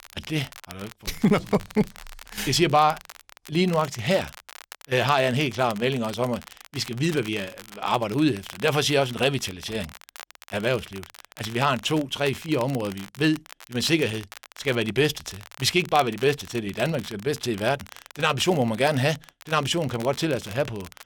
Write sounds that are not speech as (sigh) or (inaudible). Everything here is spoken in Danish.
At det har du ikke på. (laughs) jeg siger bare, lige nu her, har jeg en helt klar melding også om, at vi skal vide, hvad vi arbejder ud efter. Derfor siger jeg også en revitalisering af erhvervslivet. Altså, vi har en to, tre, fire områder, vi ved vi med sikkerhed, skal være de bedste til. Vi skal ikke bare være de bedste til det i Danmark, vi skal være de bedste til det i verden. Den ambition må man gerne have. Den ambition kan man godt tillade sig at have på,